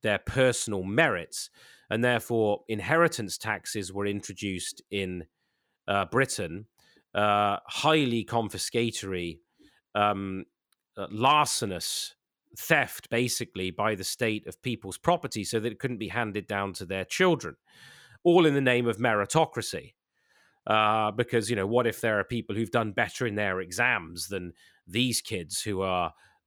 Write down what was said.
their personal merits, and therefore inheritance taxes were introduced in uh, Britain, uh, highly confiscatory, um, uh, larcenous. Theft, basically, by the state of people's property, so that it couldn't be handed down to their children, all in the name of meritocracy. Uh, because you know, what if there are people who've done better in their exams than these kids who are